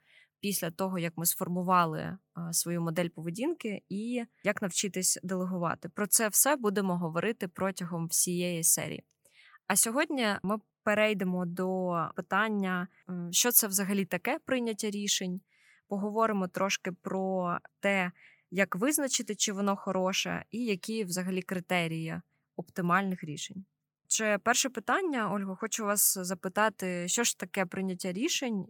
після того, як ми сформували свою модель поведінки, і як навчитись делегувати? Про це все будемо говорити протягом всієї серії. А сьогодні ми перейдемо до питання, що це взагалі таке прийняття рішень. Поговоримо трошки про те, як визначити, чи воно хороше, і які взагалі критерії оптимальних рішень. Чи перше питання, Ольга, хочу вас запитати, що ж таке прийняття рішень